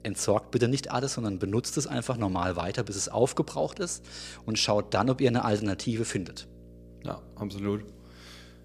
Entsorgt bitte nicht alles, sondern benutzt es einfach normal weiter, bis es aufgebraucht ist und schaut dann, ob ihr eine Alternative findet. Ja, absolut.